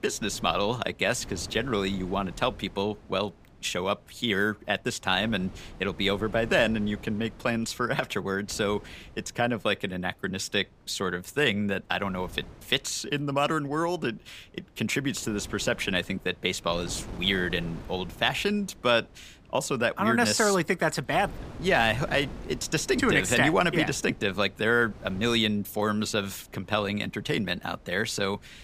business model, I guess, because generally you want to tell people, well, Show up here at this time, and it'll be over by then, and you can make plans for afterwards so it's kind of like an anachronistic sort of thing that I don't know if it fits in the modern world it It contributes to this perception I think that baseball is weird and old fashioned but also, That weirdness. I don't necessarily think that's a bad thing, yeah. I, I it's distinctive, to an and you want to be yeah. distinctive, like, there are a million forms of compelling entertainment out there, so